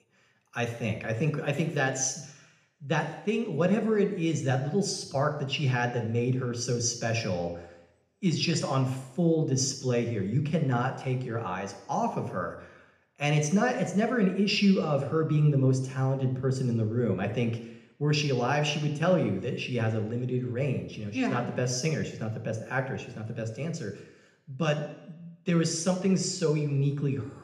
I think. I think I think that's that thing whatever it is that little spark that she had that made her so special is just on full display here. You cannot take your eyes off of her. And it's not it's never an issue of her being the most talented person in the room. I think were she alive she would tell you that she has a limited range you know she's yeah. not the best singer she's not the best actor she's not the best dancer but there was something so uniquely